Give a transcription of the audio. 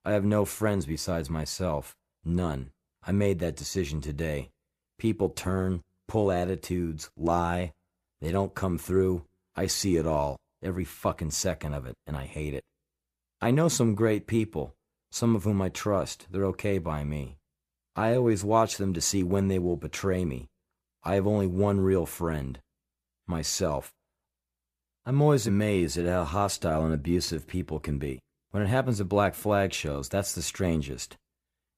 I have no friends besides myself. None. I made that decision today. People turn, pull attitudes, lie. They don't come through. I see it all, every fucking second of it, and I hate it. I know some great people. Some of whom I trust they're okay by me, I always watch them to see when they will betray me. I have only one real friend, myself. I'm always amazed at how hostile and abusive people can be when it happens at black flag shows. That's the strangest.